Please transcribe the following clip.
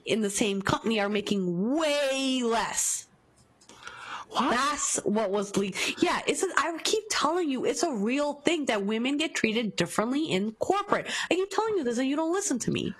in the same company are making way less. What? That's what was leaked. Yeah, it's a, I keep telling you, it's a real thing that women get treated differently in corporate. I keep telling you this and you don't listen to me.